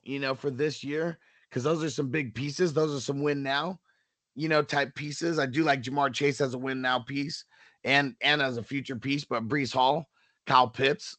you know, for this year, because those are some big pieces. Those are some win now, you know, type pieces. I do like Jamar Chase as a win now piece, and and as a future piece, but Brees Hall. Kyle Pitts